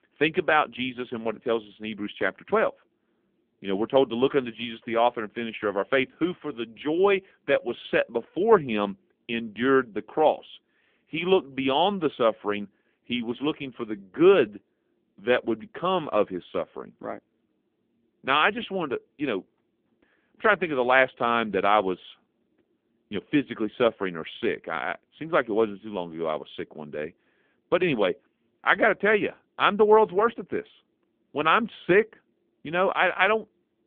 Think about Jesus and what it tells us in Hebrews chapter 12. You know, we're told to look unto Jesus, the author and finisher of our faith, who for the joy that was set before him endured the cross. He looked beyond the suffering, he was looking for the good that would come of his suffering. Right. Now, I just wanted to, you know, I'm trying to think of the last time that I was you know physically suffering or sick I, I seems like it wasn't too long ago i was sick one day but anyway i gotta tell you i'm the world's worst at this when i'm sick you know i i don't